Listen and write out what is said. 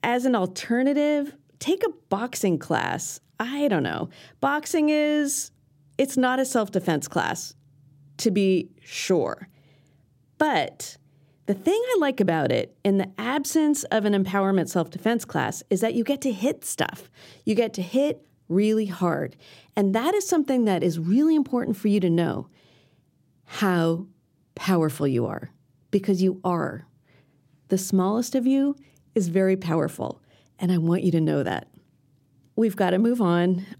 as an alternative, take a boxing class. I don't know. Boxing is, it's not a self defense class, to be sure. But the thing I like about it in the absence of an empowerment self defense class is that you get to hit stuff. You get to hit really hard. And that is something that is really important for you to know how powerful you are, because you are the smallest of you is very powerful and i want you to know that we've got to move on